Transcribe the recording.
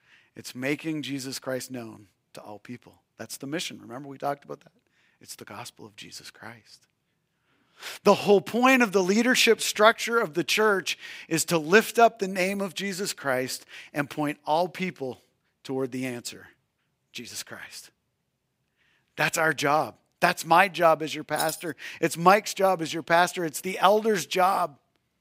It's making Jesus Christ known to all people. That's the mission. Remember, we talked about that? It's the gospel of Jesus Christ. The whole point of the leadership structure of the church is to lift up the name of Jesus Christ and point all people toward the answer Jesus Christ. That's our job. That's my job as your pastor. It's Mike's job as your pastor. It's the elder's job.